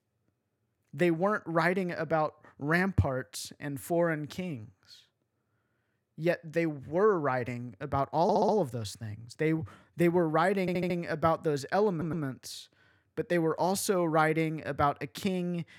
They weren't writing about ramparts and foreign kings. Yet they were writing about all of those things. They, they were writing about those elements, but they were also writing about a king